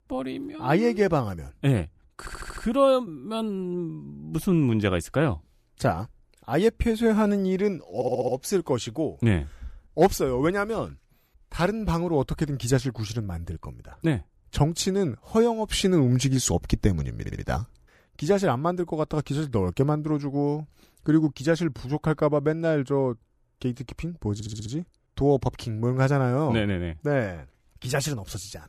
아예 개방하면. 네. 그러면 무슨 문제가 있을까요? 자. 아예 폐쇄하는 일은 없을 것이고, 네. 없어요. 왜냐면, 하 다른 방으로 어떻게든 기자실 구실은 만들 겁니다. 네. 정치는 허용없이는 움직일 수 없기 때문입니다. 기자실 안 만들 것 같다가 기자실 넓게 만들어주고, 그리고 기자실 부족할까봐 맨날 저, 게이트키핑? 뭐지? 도어 버킹뭐 이런 거 하잖아요. 네네네. 네. 네. 기자실은 없어지지